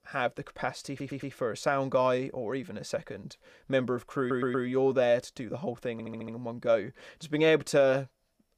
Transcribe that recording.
have the capacity for a sound guy or even a second member of crew, you're there to do the whole thing in one go. Just being able to